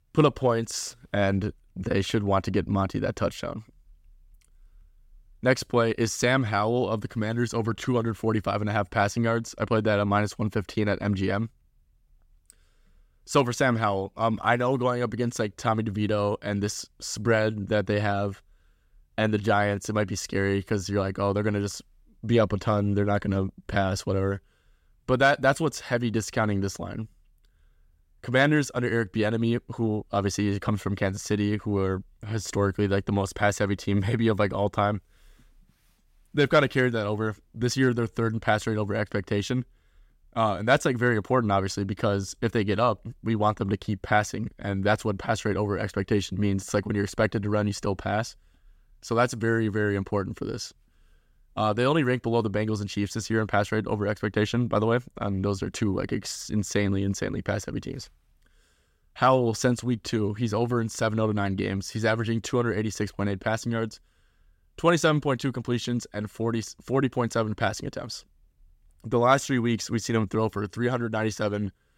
put up points and they should want to get Monty that touchdown. Next play is Sam Howell of the Commanders over 245.5 passing yards. I played that at -115 at MGM so for sam howell um, i know going up against like tommy devito and this spread that they have and the giants it might be scary because you're like oh they're going to just be up a ton they're not going to pass whatever but that that's what's heavy discounting this line commanders under eric Bieniemy, who obviously comes from kansas city who are historically like the most pass-heavy team maybe of like all time they've kind of carried that over this year they're third in pass rate over expectation uh, and that's, like, very important, obviously, because if they get up, we want them to keep passing, and that's what pass rate over expectation means. It's like when you're expected to run, you still pass. So that's very, very important for this. Uh, they only rank below the Bengals and Chiefs this year in pass rate over expectation, by the way, and those are two, like, ex- insanely, insanely pass-heavy teams. Howell, since week two, he's over in 7-0-9 games. He's averaging 286.8 passing yards, 27.2 completions, and forty 40.7 passing attempts. The last three weeks, we've seen him throw for 397,